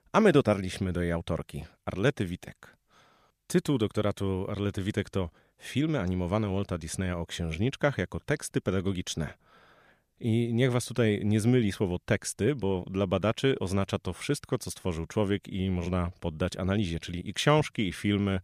a my dotarliśmy do jej autorki, Arlety Witek. Tytuł doktoratu Arlety Witek to Filmy animowane Walta Disneya o księżniczkach jako teksty pedagogiczne. I niech was tutaj nie zmyli słowo teksty, bo dla badaczy oznacza to wszystko, co stworzył człowiek i można poddać analizie, czyli i książki, i filmy,